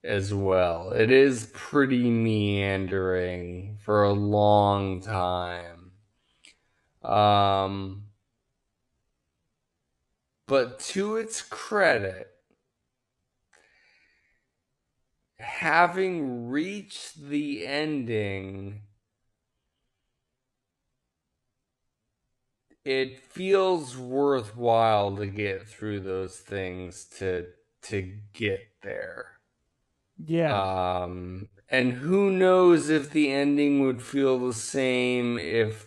as well. It is pretty meandering for a long time. Um, but to its credit, having reached the ending, it feels worthwhile to get through those things to, to get there. Yeah. Um, and who knows if the ending would feel the same if